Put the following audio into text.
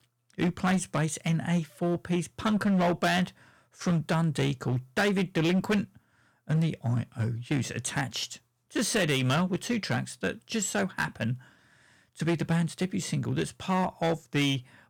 Who plays bass in a four piece punk and roll band from Dundee called David Delinquent and the IOUs? Attached to said email were two tracks that just so happen to be the band's debut single that's part of the